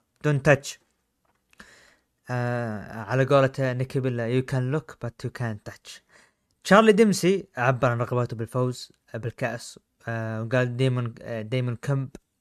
دون تاتش على قولة نيكي بيلا يو كان لوك بات يو كان تاتش تشارلي ديمسي عبر عن رغباته بالفوز بالكاس وقال ديمون ديمون كمب